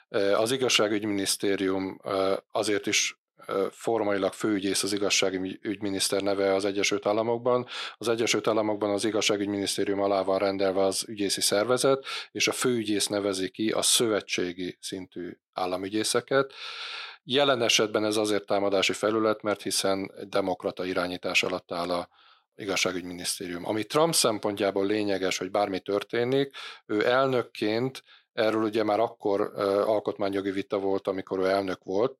Az igazságügyminisztérium azért is, formailag főügyész az igazságügyminiszter neve az Egyesült Államokban. Az Egyesült Államokban az igazságügyminisztérium alá van rendelve az ügyészi szervezet, és a főügyész nevezi ki a szövetségi szintű államügyészeket. Jelen esetben ez azért támadási felület, mert hiszen egy demokrata irányítás alatt áll a igazságügyminisztérium. Ami Trump szempontjából lényeges, hogy bármi történik, ő elnökként Erről ugye már akkor alkotmányjogi vita volt, amikor ő elnök volt,